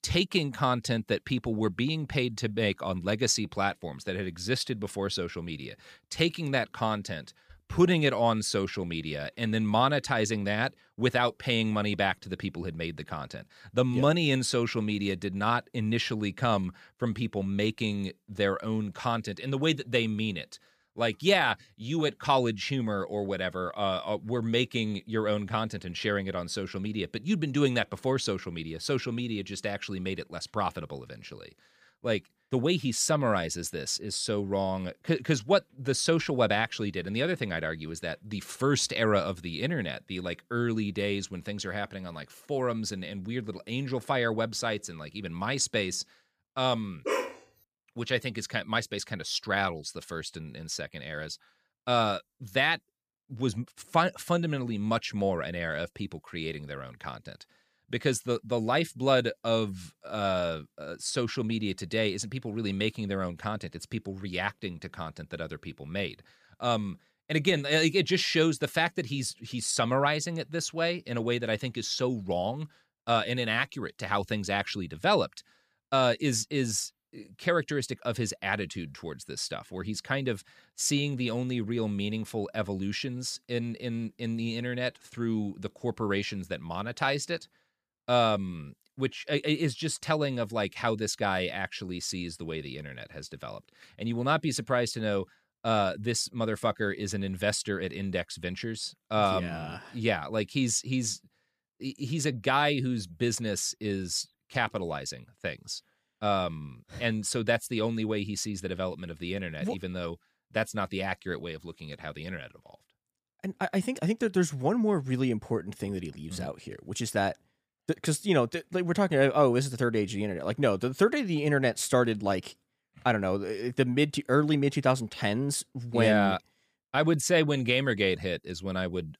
taking content that people were being paid to make on legacy platforms that had existed before social media, taking that content, putting it on social media, and then monetizing that without paying money back to the people who had made the content. The yep. money in social media did not initially come from people making their own content in the way that they mean it like yeah you at college humor or whatever uh, uh, were making your own content and sharing it on social media but you'd been doing that before social media social media just actually made it less profitable eventually like the way he summarizes this is so wrong because C- what the social web actually did and the other thing i'd argue is that the first era of the internet the like early days when things are happening on like forums and, and weird little angel fire websites and like even myspace um which I think is kind of, my space kind of straddles the first and, and second eras. Uh that was fu- fundamentally much more an era of people creating their own content. Because the the lifeblood of uh, uh social media today isn't people really making their own content. It's people reacting to content that other people made. Um and again, it just shows the fact that he's he's summarizing it this way in a way that I think is so wrong uh and inaccurate to how things actually developed uh is is characteristic of his attitude towards this stuff, where he's kind of seeing the only real meaningful evolutions in, in, in the internet through the corporations that monetized it, um, which is just telling of like how this guy actually sees the way the internet has developed. And you will not be surprised to know uh, this motherfucker is an investor at index ventures. Um, yeah. yeah. Like he's, he's, he's a guy whose business is capitalizing things. Um, and so that's the only way he sees the development of the internet, well, even though that's not the accurate way of looking at how the internet evolved. And I think, I think that there's one more really important thing that he leaves mm-hmm. out here, which is that, cause you know, like we're talking, Oh, this is the third age of the internet. Like, no, the third day of the internet started like, I don't know, the mid to early mid 2010s. When yeah. I would say when Gamergate hit is when I would,